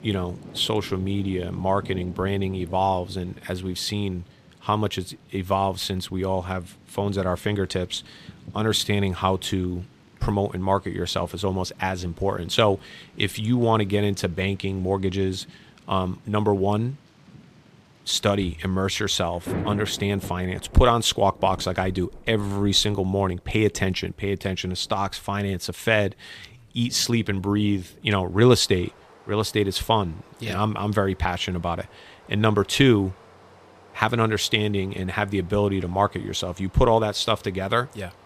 you know social media marketing branding evolves and as we've seen how much it's evolved since we all have phones at our fingertips understanding how to Promote and market yourself is almost as important. So, if you want to get into banking, mortgages, um, number one, study, immerse yourself, understand finance, put on Squawk Box like I do every single morning. Pay attention, pay attention to stocks, finance, the Fed, eat, sleep, and breathe. You know, real estate. Real estate is fun. Yeah, you know, I'm, I'm very passionate about it. And number two, have an understanding and have the ability to market yourself. You put all that stuff together. Yeah,